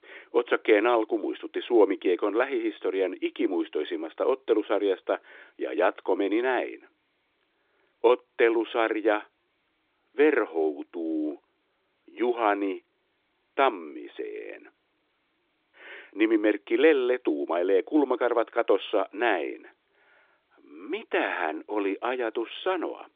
Otsakkeen alku muistutti Suomikiekon lähihistorian ikimuistoisimmasta ottelusarjasta ja jatko meni näin. Ottelusarja verhoutuu Juhani Tammiseen. Nimimerkki Lelle tuumailee kulmakarvat katossa näin. Mitä hän oli ajatus sanoa?